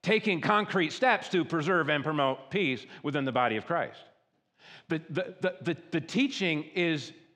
taking concrete steps to preserve and promote peace within the body of Christ. But the, the, the, the teaching is